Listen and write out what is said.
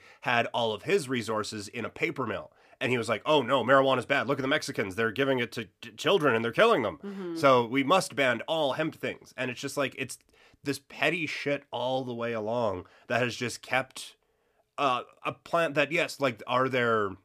had all of his resources in a paper mill. And he was like, oh, no, marijuana is bad. Look at the Mexicans. They're giving it to t- children and they're killing them. Mm-hmm. So we must ban all hemp things. And it's just like, it's this petty shit all the way along that has just kept. Uh, a plant that yes like are there